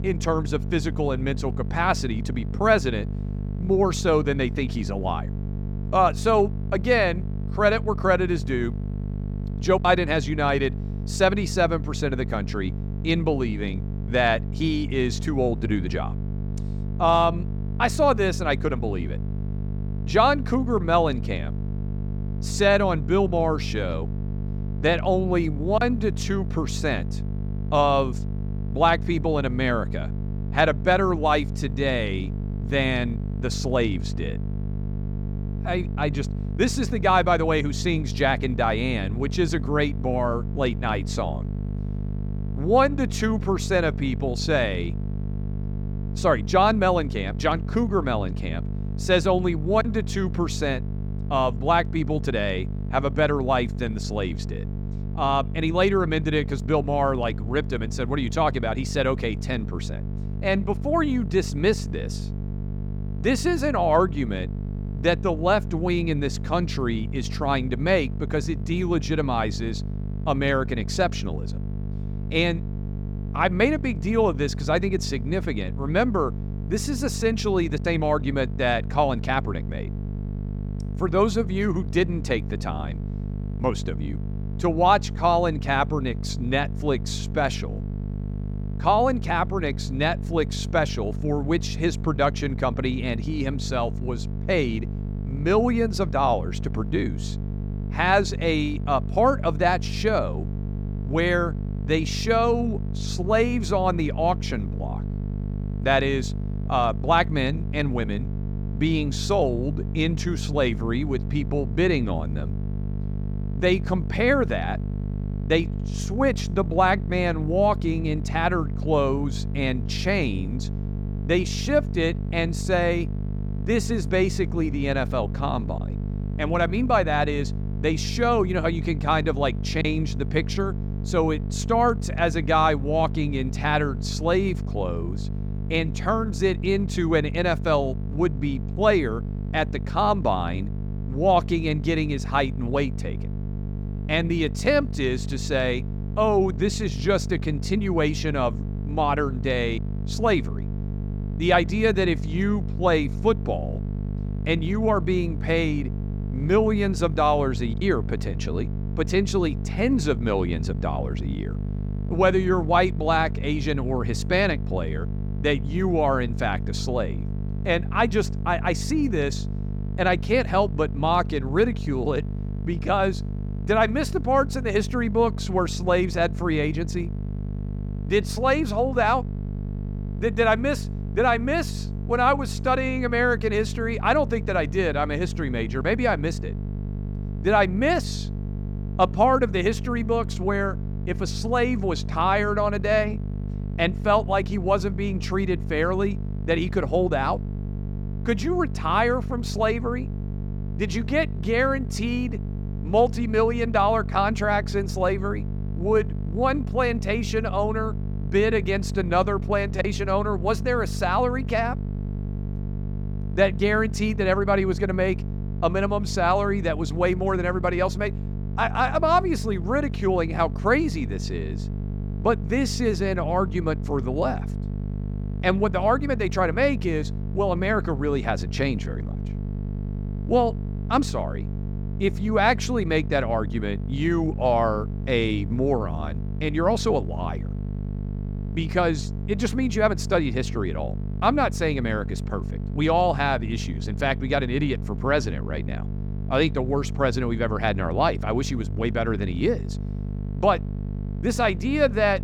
In terms of physical and mental capacity to be president, more so than they think he's a liar. Uh, so, again, credit where credit is due. Joe Biden has united 77% of the country in believing that he is too old to do the job. Um, I saw this and I couldn't believe it. John Cougar Mellencamp said on Bill Maher's show that only 1% to 2% of black people in America had a better life today than the slaves did. I I just this is the guy by the way who sings Jack and Diane, which is a great bar late night song. One to two percent of people say sorry, John Mellencamp, John Cougar Mellencamp says only one to two percent of black people today have a better life than the slaves did. Uh, and he later amended it because Bill Maher like ripped him and said, What are you talking about? He said, Okay, 10%. And before you dismiss this, this is an argument that the left wing in this country is trying to make because it delegitimizes American exceptionalism. And I made a big deal of this because I think it's significant. Remember, this is essentially the same argument that Colin Kaepernick made. For those of you who didn't take the time, most of you, to watch Colin Kaepernick's Netflix special. Colin Kaepernick's Netflix special, for which his production company and he himself was paid millions of dollars to produce, has a, a part of that show where they show slaves on the auction block that is, uh, black men and women being sold into slavery with people bidding on them. They compare that. They switch the black man walking in tattered clothes and chains. They shift it and say, this is basically the NFL combine. And what I mean by that is they show you know how you can kind of like change the picture? So it starts as a guy walking in tattered slave clothes and turns it into an NFL would be player at the combine walking and getting his height and weight taken. And the attempt is to say, oh, this is just a continuation of modern day slavery. The idea that if you play football and you are being paid millions of dollars a year, potentially, potentially tens of millions of dollars a year, whether you're white, black, Asian, or Hispanic player, that you are in fact a slave. And I just, I, I see this and I can't help but mock and ridicule it because did i miss the parts in the history books where slaves had free agency did slaves hold out did, did, I miss, did i miss when i was studying american history i don't think that i did i'm a history major maybe i missed it did i miss a part of the history books where if a slave was tired on a day and felt like he wasn't being treated fairly that he could hold out could you retire from slavery did you get guaranteed Multi million dollar contracts in slavery? Would one plantation owner bid against another plantation owner? Was there a salary cap that guaranteed that everybody was going to make a minimum salary that was way more than everybody else made? I, I, I'm obviously ridiculing how crazy this is, but this is an argument for the left. And what the argument they try to make is well, America really hasn't changed very much. Well, I'm sorry. If you actually make that argument, you are a moron and you're also a liar because it just means you haven't studied history at all. I'm not saying America's perfect. We all have issues. In fact, we got an idiot for president right now. I think the worst president we've ever had in our life. I wish he was way better than he is. But this idea that